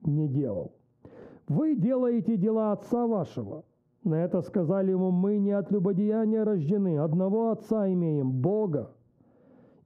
не делал. Вы делаете дела Отца вашего. На это сказали ему, мы не от любодеяния рождены, одного Отца имеем, Бога.